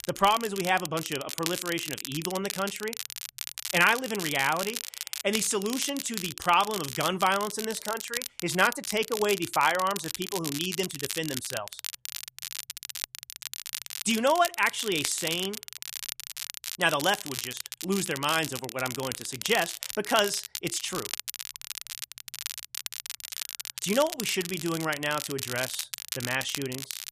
The problem is we have a bunch of a proliferation of evil in the country. And I live in reality. And the solution to the problem of gun violence in this country is not to take away the firearms of people who need them to defend themselves. Do you know what actually a sane now the left would just lose their minds over what I'm going to suggest because it's true. Do you know what we should be doing right now to address the mass shootings